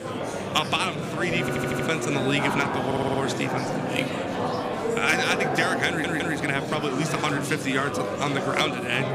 A bottom three defense in the league, if not the worst defense in the league. I, I think Derrick Henry is going to have probably at least 150 yards on, on the ground today. I